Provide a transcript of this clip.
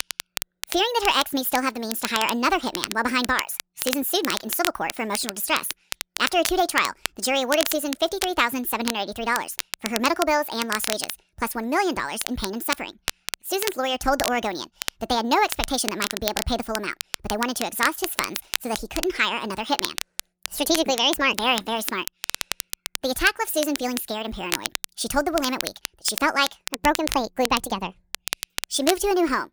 Fearing that her ex may still have the means to hire another hitman while behind bars, Susan sued Mike in civil court for emotional distress. After a two-day trial, the jury awarded Susan fifty-three thousand seven hundred eighty-three dollars for her medical bills and lost wages plus one million dollars in pain and suffering susan's lawyer told the oregonian that they had no expectation that mike would be able to pay the full amount but they wanted to exhaust his funds so that he couldn't hire another hitman. strategically very smart very very smart the attack left susan feeling scared and paranoid she told the willamette week that she felt like a broken plate glued back together she moved to a new home